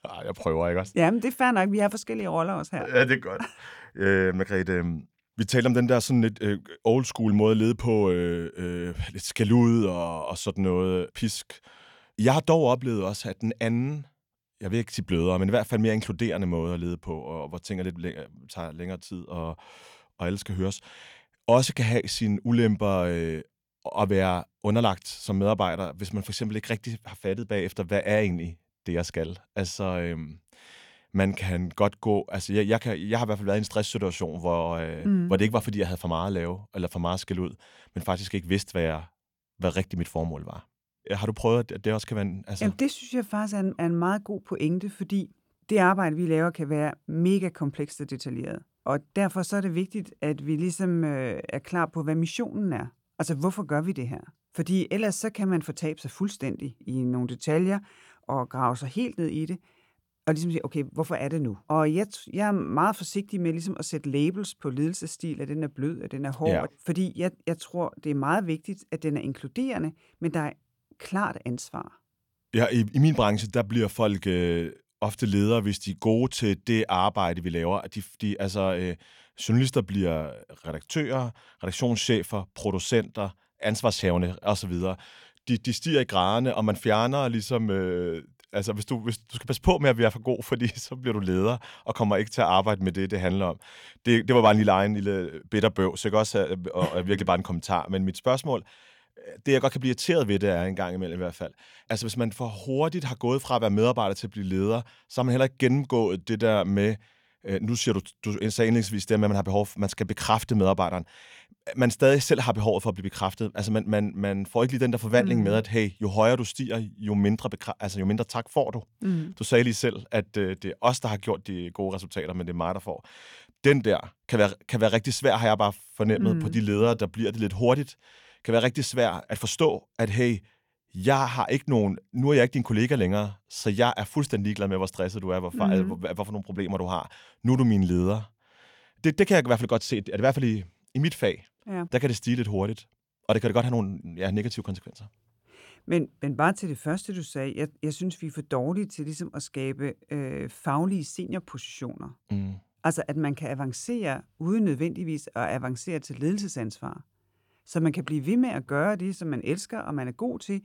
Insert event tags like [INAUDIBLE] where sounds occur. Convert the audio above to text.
jeg prøver ikke også. Jamen, det er fair nok, vi har forskellige roller også her. [LAUGHS] ja, det er godt. Æ, Margrethe, vi taler om den der sådan lidt old school måde at lede på øh, øh, lidt skalud og, og sådan noget pisk. Jeg har dog oplevet også, at den anden, jeg vil ikke sige blødere, men i hvert fald mere inkluderende måde at lede på, og hvor ting er lidt læ- tager længere tid, og, og alle skal høres, også kan have sine ulemper øh, at være underlagt som medarbejder, hvis man for eksempel ikke rigtig har fattet bagefter, hvad er egentlig det, jeg skal. Altså, øh, man kan godt gå, altså jeg, jeg, kan, jeg har i hvert fald været i en stresssituation, hvor øh, mm. hvor det ikke var, fordi jeg havde for meget at lave, eller for meget skal ud, men faktisk ikke vidste, hvad, hvad rigtigt mit formål var. Har du prøvet, at det også kan være altså... Jamen, det synes jeg faktisk er en, er en meget god pointe, fordi det arbejde, vi laver, kan være mega komplekst og detaljeret. Og derfor så er det vigtigt, at vi ligesom, øh, er klar på, hvad missionen er. Altså, hvorfor gør vi det her? Fordi ellers så kan man få sig fuldstændig i nogle detaljer og grave sig helt ned i det og ligesom sige, okay, hvorfor er det nu? Og jeg, jeg er meget forsigtig med ligesom at sætte labels på ledelsesstil at den er blød, at den er hård, yeah. fordi jeg, jeg tror, det er meget vigtigt, at den er inkluderende, men der er klart ansvar? Ja, i, i min branche, der bliver folk øh, ofte ledere, hvis de er gode til det arbejde, vi laver. De, de, altså, øh, journalister bliver redaktører, redaktionschefer, producenter, ansvarshævende osv. De, de stiger i græderne, og man fjerner ligesom, øh, altså hvis du, hvis du skal passe på med at være for god, fordi så bliver du leder og kommer ikke til at arbejde med det, det handler om. Det, det var bare en lille, en lille bitter bøv, så jeg kan også have, og også virkelig bare en kommentar, men mit spørgsmål det jeg godt kan blive irriteret ved, det er en gang imellem i hvert fald. Altså hvis man for hurtigt har gået fra at være medarbejder til at blive leder, så har man heller ikke gennemgået det der med, øh, nu siger du, du indsagningsvis det med, at man har behov for, man skal bekræfte medarbejderen. Man stadig selv har behov for at blive bekræftet. Altså man, man, man får ikke lige den der forvandling mm-hmm. med, at hey, jo højere du stiger, jo mindre, bekra- altså, jo mindre tak får du. Mm-hmm. Du sagde lige selv, at øh, det er os, der har gjort de gode resultater, men det er mig, der får. Den der kan være, kan være rigtig svær, har jeg bare fornemmet mm-hmm. på de ledere, der bliver det lidt hurtigt kan være rigtig svært at forstå, at hey, jeg har ikke nogen nu er jeg ikke din kollega længere, så jeg er fuldstændig ligeglad med, hvor stresset du er, hvorfor mm-hmm. nogle problemer du har, nu er du min leder. Det, det kan jeg i hvert fald godt se. At I hvert fald i, i mit fag, ja. der kan det stige lidt hurtigt, og det kan det godt have nogle ja, negative konsekvenser. Men, men bare til det første du sagde. Jeg, jeg synes vi er for dårlige til ligesom at skabe øh, faglige seniorpositioner, mm. altså at man kan avancere uden nødvendigvis at avancere til ledelsesansvar så man kan blive ved med at gøre det, som man elsker, og man er god til,